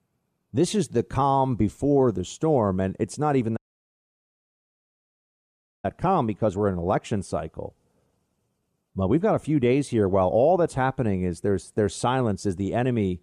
This is the calm before the storm, and it's not even that calm because we're in an election cycle. But we've got a few days here while all that's happening is there's there's silence is the enemy.